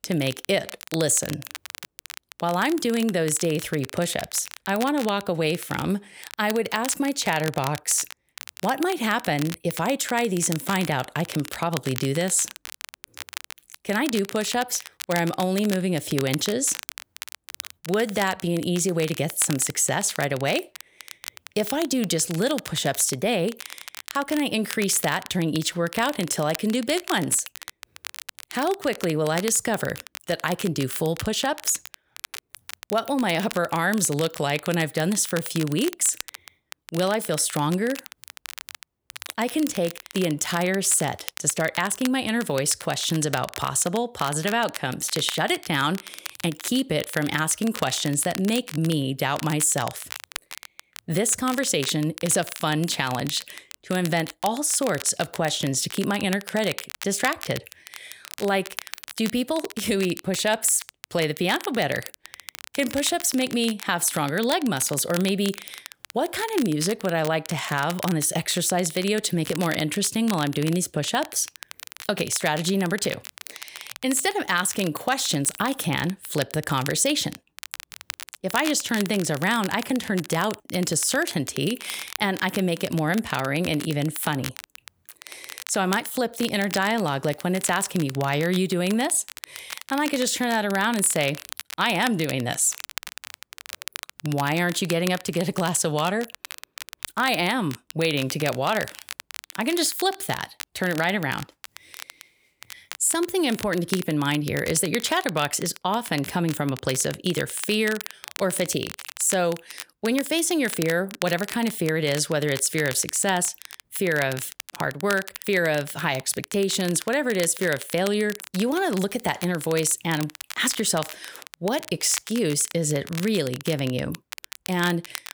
to make it listen. While I'm doing those day three push ups, I want to walk away from, I would ask my chatterbox, what might happen if I try these and find out I can probably do this? Can I do push ups where I'm only moving a few inches? Would that be an easy way to get some success right away? If I do just little push ups today, how can I increase that during each workout until I can do big ones? How quickly will I discover that I can do full push ups? What will my upper arms look like when I've done this for a few weeks? Will I feel stronger? I can take the entire set to start asking my inner voice questions about possible positive outcomes to shut it down and keep it from asking questions that make me doubt myself. This conversation is a fun challenge to invent all sorts of questions to keep my inner critic distracted. Like, do people who eat push ups play the piano better? Can push ups make me have stronger leg muscles? Or maybe, what kind of music would I like to have on this exercise video to make it more interesting while I'm doing these push ups? Okay, strategy number two. Instead of asking questions, I can flip the conversation. If I just turn things around, I can turn doubt into certainty and I can make it more empowering and even funny. So, I might flip the inner dialogue like when it's asking me, Why are you doing this? And I could just turn that around and say, I am doing this. Why aren't you getting up to get a glass of water? I am waiting to get water. I can just flip that, turn it right around. Something important to keep in mind here is that your chatterbox is often coming from a place of either fear or fatigue. So, when you're facing your fear, whatever kind of fear it is, whether it's fear of success, fear of Hard work, fear of high expectations, whatever it is, fear of failure, you want to look at that inner voice and ask yourself, what excuse is it really giving you? And